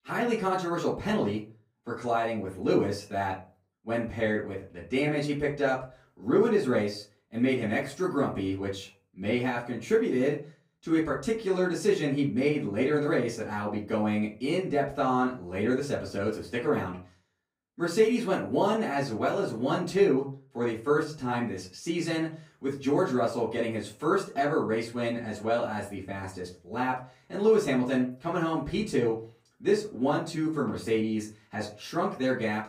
highly controversial penalty for colliding with lewis that when paired with the damage he picked up ruined his race and made him extra grumpy which may have contributed to a particular decision he made later in the race that i'll be going in depth on later this episode so stick around mercedes went one as well as one two for the first time this season with george russell getting his first ever race win as well as the fastest lap and lewis hamilton coming home p2 this 1 2 for Mercedes has shrunk their gap